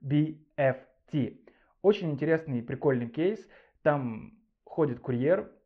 BFT. Очень интересный и прикольный кейс. Там ходит курьер,